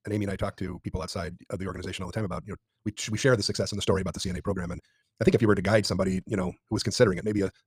and Amy and I talk to people outside of the organization all the time about you know we we share the success and the story about the CNA program and I think if you were to guide somebody you know who was considering it maybe a